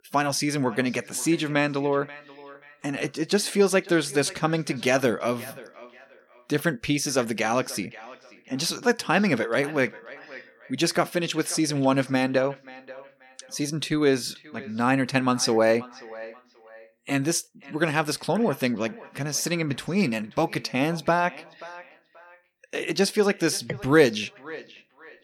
final season, we're going to get the siege of Mandalore, and it it just feels like there's this coming together of different pieces of the galaxy, and just the timing of it, right? Like we just got finished with season one of Mando, season two is like nine or ten months away. And this, we're gonna have this Clone War thing, like kind of sitting in between, and Bo Katan's back. It just feels like this bridge